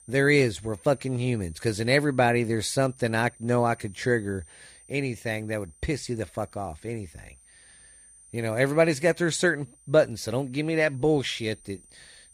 There is. We're fucking humans. Because in everybody, there's something I know I could trigger. Anything that would piss you the fuck off. Anything. You know, everybody's got their certain buttons. So don't give me that bullshit. That